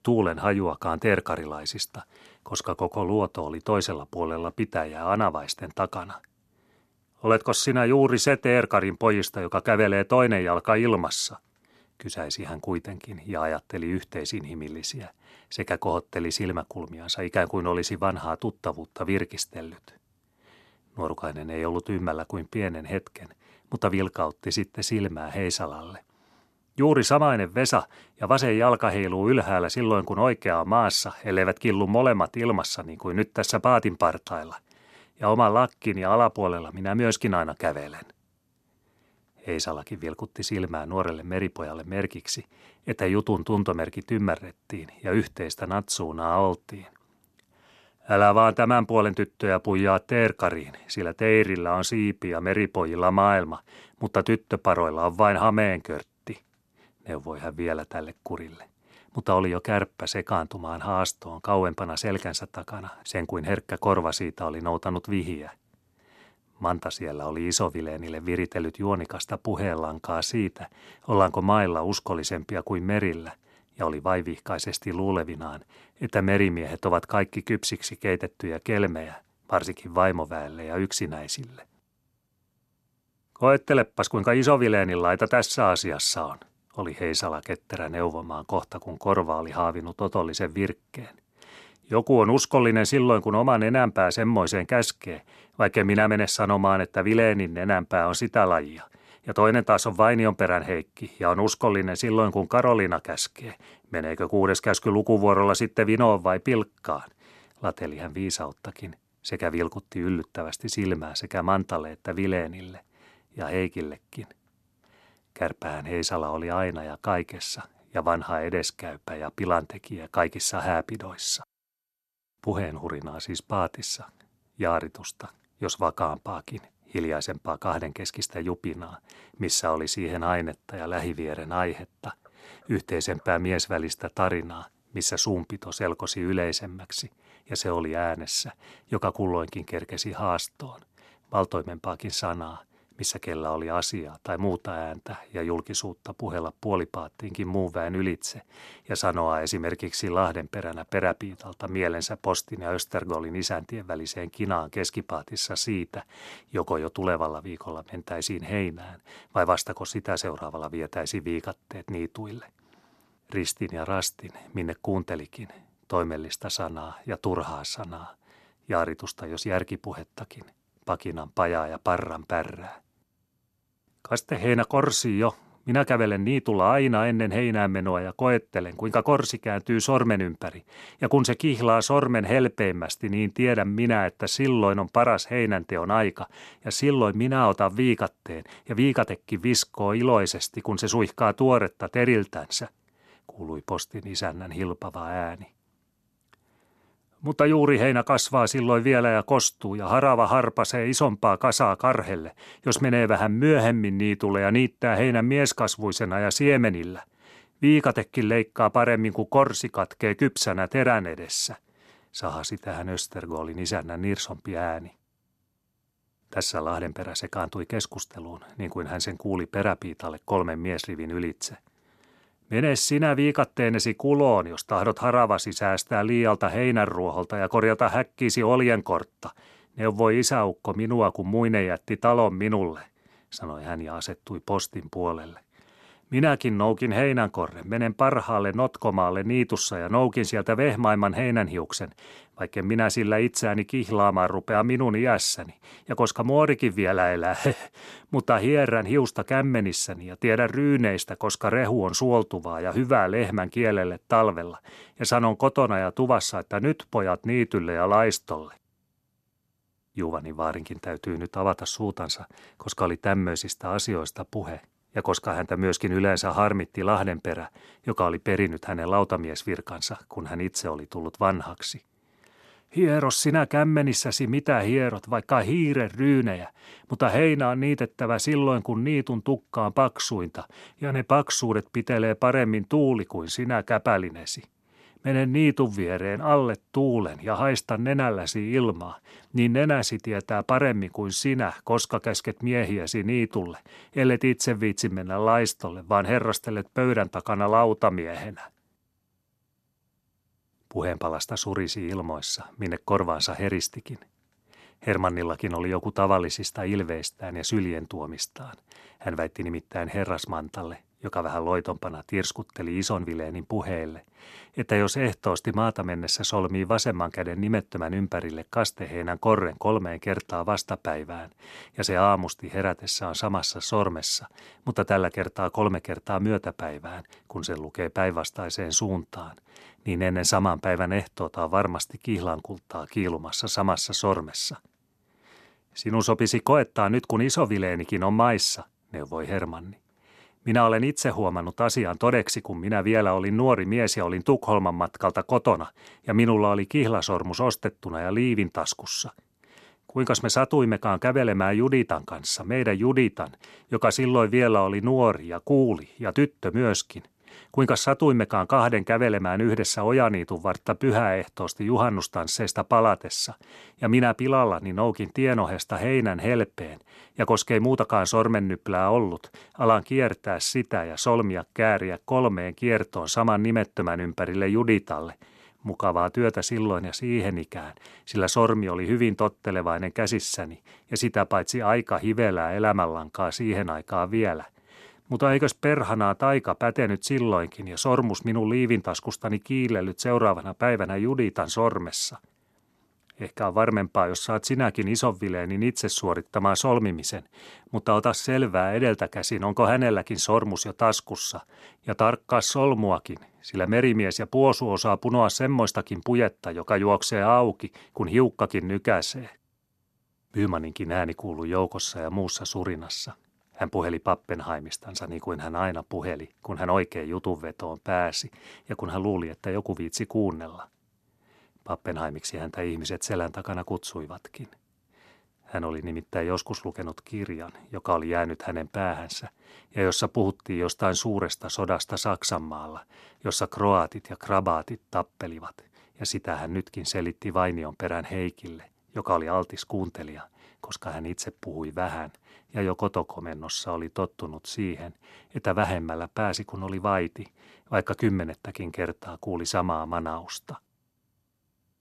tuulen hajuakaan terkarilaisista, koska koko luoto oli toisella puolella pitäjää anavaisten takana. Oletko sinä juuri se Teerkarin pojista, joka kävelee toinen jalka ilmassa? Kysäisi hän kuitenkin ja ajatteli yhteisinhimillisiä sekä kohotteli silmäkulmiansa ikään kuin olisi vanhaa tuttavuutta virkistellyt. Nuorukainen ei ollut ymmällä kuin pienen hetken, mutta vilkautti sitten silmää heisalalle. Juuri samainen vesa ja vasen jalka heiluu ylhäällä silloin kun oikea on maassa, elleivät killu molemmat ilmassa niin kuin nyt tässä paatinpartailla ja oman lakkin ja alapuolella minä myöskin aina kävelen. Heisallakin vilkutti silmää nuorelle meripojalle merkiksi, että jutun tuntomerkit ymmärrettiin ja yhteistä natsuunaa oltiin. Älä vaan tämän puolen tyttöjä pujaa teerkariin, sillä teirillä on siipi ja meripojilla maailma, mutta tyttöparoilla on vain hameenkörtti. Neuvoi hän vielä tälle kurille mutta oli jo kärppä sekaantumaan haastoon kauempana selkänsä takana, sen kuin herkkä korva siitä oli noutanut vihiä. Manta siellä oli isovileenille viritellyt juonikasta puheellankaa siitä, ollaanko mailla uskollisempia kuin merillä, ja oli vaivihkaisesti luulevinaan, että merimiehet ovat kaikki kypsiksi keitettyjä kelmejä, varsinkin vaimoväelle ja yksinäisille. Koettelepas, kuinka isovileenilaita laita tässä asiassa on, oli Heisala ketterä neuvomaan kohta, kun korva oli haavinut otollisen virkkeen. Joku on uskollinen silloin, kun oman enämpää semmoiseen käskee, vaikka minä mene sanomaan, että Vileenin enempää on sitä lajia. Ja toinen taas on Vainion perän Heikki ja on uskollinen silloin, kun Karolina käskee. Meneekö kuudes käsky lukuvuorolla sitten vinoon vai pilkkaan? Lateli hän viisauttakin sekä vilkutti yllyttävästi silmää sekä Mantalle että Vileenille ja Heikillekin. Kärpään heisala oli aina ja kaikessa, ja vanha edeskäypä ja pilantekijä kaikissa hääpidoissa. hurinaa siis paatissa, jaaritusta, jos vakaampaakin, hiljaisempaa kahdenkeskistä jupinaa, missä oli siihen ainetta ja lähivieren aihetta, yhteisempää miesvälistä tarinaa, missä suunpito selkosi yleisemmäksi, ja se oli äänessä, joka kulloinkin kerkesi haastoon, valtoimempaakin sanaa, missä kella oli asiaa tai muuta ääntä ja julkisuutta puhella puolipaattiinkin muun väen ylitse ja sanoa esimerkiksi Lahden peränä peräpiitalta mielensä Postin ja Östergolin isäntien väliseen kinaan keskipaatissa siitä, joko jo tulevalla viikolla mentäisiin heinään vai vastako sitä seuraavalla vietäisi viikatteet niituille. Ristin ja rastin, minne kuuntelikin, toimellista sanaa ja turhaa sanaa, jaaritusta jos järkipuhettakin, pakinan pajaa ja parran pärää. Ja sitten heinä korsi jo. Minä kävelen niitulla aina ennen heinäänmenoa ja koettelen, kuinka korsi kääntyy sormen ympäri. Ja kun se kihlaa sormen helpeimmästi, niin tiedän minä, että silloin on paras heinänteon aika. Ja silloin minä otan viikatteen, ja viikatekki viskoo iloisesti, kun se suihkaa tuoretta teriltänsä, kuului postin isännän hilpava ääni. Mutta juuri heinä kasvaa silloin vielä ja kostuu ja harava harpasee isompaa kasaa karhelle, jos menee vähän myöhemmin niin tulee ja niittää heinän mieskasvuisena ja siemenillä. Viikatekin leikkaa paremmin kuin korsi katkee kypsänä terän edessä. Saha sitähän Östergoolin isännä nirsompi ääni. Tässä Lahden perä sekaantui keskusteluun, niin kuin hän sen kuuli peräpiitalle kolmen miesrivin ylitse. Mene sinä viikatteenesi kuloon, jos tahdot haravasi säästää liialta heinäruoholta ja korjata häkkiisi oljenkortta. Neuvoi isäukko minua, kun muine jätti talon minulle, sanoi hän ja asettui postin puolelle. Minäkin noukin heinänkorre, menen parhaalle notkomaalle niitussa ja noukin sieltä vehmaimman heinänhiuksen, vaikka minä sillä itseäni kihlaamaan rupea minun iässäni. Ja koska muorikin vielä elää, mutta hierrän hiusta kämmenissäni ja tiedän ryyneistä, koska rehu on suoltuvaa ja hyvää lehmän kielelle talvella. Ja sanon kotona ja tuvassa, että nyt pojat niitylle ja laistolle. Juvanin vaarinkin täytyy nyt avata suutansa, koska oli tämmöisistä asioista puhe, ja koska häntä myöskin yleensä harmitti lahdenperä, joka oli perinnyt hänen lautamiesvirkansa, kun hän itse oli tullut vanhaksi. Hieros sinä kämmenissäsi mitä hierot, vaikka hiire ryynejä, mutta heina on niitettävä silloin, kun niitun tukkaan paksuinta, ja ne paksuudet pitelee paremmin tuuli kuin sinä käpälinesi. Mene niitun viereen alle tuulen ja haista nenälläsi ilmaa, niin nenäsi tietää paremmin kuin sinä, koska käsket miehiäsi niitulle. Elet itse viitsi mennä laistolle, vaan herrastelet pöydän takana lautamiehenä. Puheenpalasta surisi ilmoissa, minne korvaansa heristikin. Hermannillakin oli joku tavallisista ilveistään ja syljen tuomistaan. Hän väitti nimittäin herrasmantalle joka vähän loitompana tirskutteli ison vileenin puheelle, että jos ehtoosti maata mennessä solmii vasemman käden nimettömän ympärille kasteheinän korren kolmeen kertaa vastapäivään, ja se aamusti herätessä on samassa sormessa, mutta tällä kertaa kolme kertaa myötäpäivään, kun se lukee päinvastaiseen suuntaan, niin ennen saman päivän ehtoota on varmasti kihlankultaa kiilumassa samassa sormessa. Sinun sopisi koettaa nyt, kun isovileenikin on maissa, neuvoi Hermanni. Minä olen itse huomannut asian todeksi, kun minä vielä olin nuori mies ja olin Tukholman matkalta kotona, ja minulla oli kihlasormus ostettuna ja liivin taskussa. Kuinkas me satuimmekaan kävelemään Juditan kanssa, meidän Juditan, joka silloin vielä oli nuori ja kuuli ja tyttö myöskin, kuinka satuimmekaan kahden kävelemään yhdessä ojaniitun vartta pyhäehtoosti juhannustansseista palatessa, ja minä pilalla niin tienohesta heinän helpeen, ja koskei muutakaan sormennypplää ollut, alan kiertää sitä ja solmia kääriä kolmeen kiertoon saman nimettömän ympärille Juditalle. Mukavaa työtä silloin ja siihen ikään, sillä sormi oli hyvin tottelevainen käsissäni, ja sitä paitsi aika hivelää elämänlankaa siihen aikaan vielä, mutta eikös perhanaa taika pätenyt silloinkin ja sormus minun liivin taskustani kiilellyt seuraavana päivänä juditan sormessa. Ehkä on varmempaa, jos saat sinäkin ison niin itse suorittamaan solmimisen, mutta ota selvää edeltäkäsin, onko hänelläkin sormus jo taskussa ja tarkkaa solmuakin, sillä merimies ja puosu osaa punoa semmoistakin pujetta, joka juoksee auki, kun hiukkakin nykäsee. Myymänkin ääni kuului joukossa ja muussa surinassa. Hän puheli pappenhaimistansa niin kuin hän aina puheli, kun hän oikein jutunvetoon pääsi ja kun hän luuli, että joku viitsi kuunnella. Pappenhaimiksi häntä ihmiset selän takana kutsuivatkin. Hän oli nimittäin joskus lukenut kirjan, joka oli jäänyt hänen päähänsä, ja jossa puhuttiin jostain suuresta sodasta Saksanmaalla, jossa kroatit ja krabaatit tappelivat, ja sitä hän nytkin selitti vainion perän Heikille, joka oli altis kuuntelija, koska hän itse puhui vähän ja jo kotokomennossa oli tottunut siihen, että vähemmällä pääsi kun oli vaiti, vaikka kymmenettäkin kertaa kuuli samaa manausta.